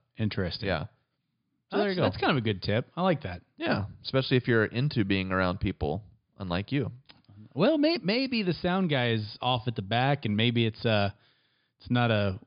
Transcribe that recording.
interesting. Yeah, so oh, that's, there you go. That's kind of a good tip. I like that. Yeah, especially if you're into being around people, unlike you. Well, may, maybe the sound guy is off at the back, and maybe it's a, uh, it's not a